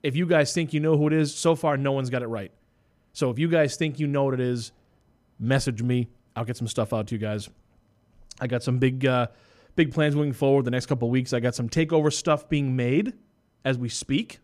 If you guys think you know who it is so far, no one's got it right. So if you guys think you know what it is, message me. I'll get some stuff out to you guys. I got some big. uh Big plans moving forward the next couple of weeks. I got some takeover stuff being made, as we speak,